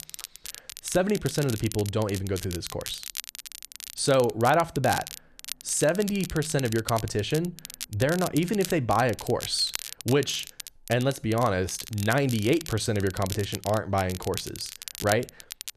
70% of the people don't even go through this course so right off the bat 70% of your competition, they're not even if they buy a course, which and let's be honest, 98% of your competition aren't buying courses, right?